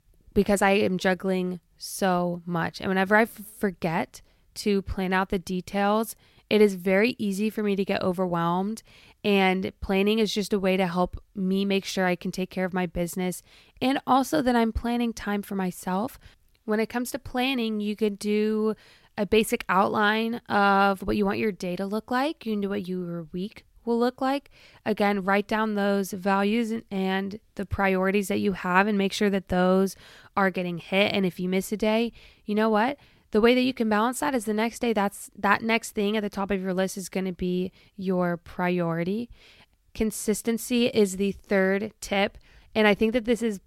because I am juggling so much. And whenever I forget to plan out the details, it is very easy for me to get overwhelmed and planning is just a way to help me make sure I can take care of my business. and also that I'm planning time for myself. When it comes to planning, you could do a basic outline of what you want your day to look like. you can do what you were week will look like again write down those values and, and the priorities that you have and make sure that those are getting hit and if you miss a day you know what the way that you can balance that is the next day that's that next thing at the top of your list is going to be your priority consistency is the third tip and i think that this is